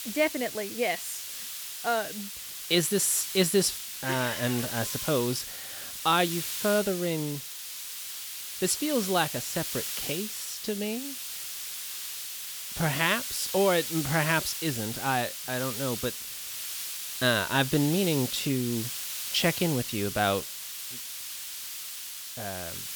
definitely yes uh um, is this is this uh, and I suppose are you further in this feels like a separate case to me, perhaps, or it perhaps isn't i I don't know, but uh, I've been meaning to check in with you about um